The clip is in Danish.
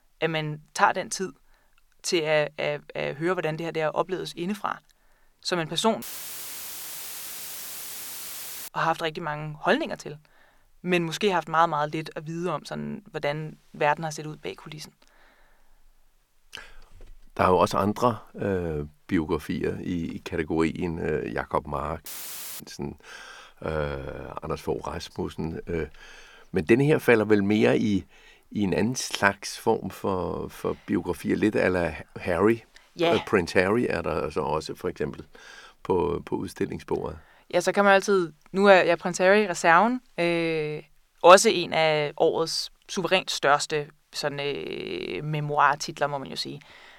at man tager den tid til at, at, at, at høre, hvordan det her der opleves indefra. Som en person, og har haft rigtig mange holdninger til. Men måske har haft meget, meget lidt at vide om, sådan, hvordan verden har set ud bag kulissen. Der er jo også andre øh, biografier i, i kategorien øh, Jakob Mark, Fensen... Uh, Anders Fogh Rasmussen. Uh, men den her falder vel mere i, i en anden slags form for, for biografi, lidt eller Harry. Ja. Yeah. Uh, Prince Harry er der så også for eksempel på, på udstillingsbordet. Ja, så kan man altid... Nu er jeg ja, Prince Harry Reserven, uh, også en af årets suverænt største sådan uh, memoir må man jo sige.